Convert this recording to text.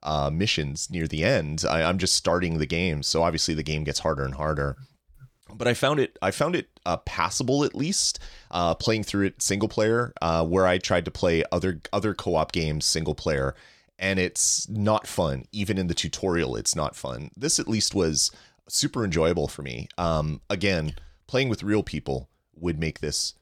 uh, missions near the end. I, I'm just starting the game so obviously the game gets harder and harder. But I found it, I found it uh, passable at least, uh, playing through it single player. Uh, where I tried to play other other co op games single player, and it's not fun. Even in the tutorial, it's not fun. This at least was super enjoyable for me. Um, again, playing with real people would make this